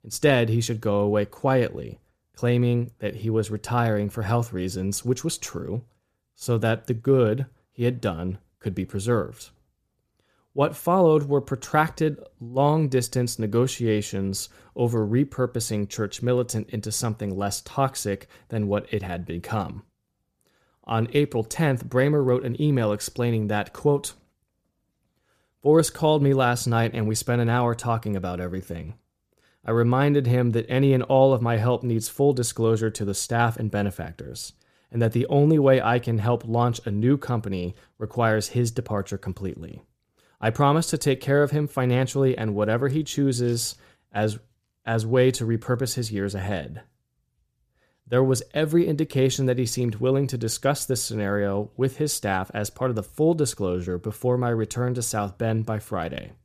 Instead, he should go away quietly, claiming that he was retiring for health reasons, which was true, so that the good he had done could be preserved. What followed were protracted long distance negotiations over repurposing Church Militant into something less toxic than what it had become. On April 10th, Bramer wrote an email explaining that quote, Boris called me last night and we spent an hour talking about everything. I reminded him that any and all of my help needs full disclosure to the staff and benefactors, and that the only way I can help launch a new company requires his departure completely i promise to take care of him financially and whatever he chooses as, as way to repurpose his years ahead." there was every indication that he seemed willing to discuss this scenario with his staff as part of the full disclosure before my return to south bend by friday.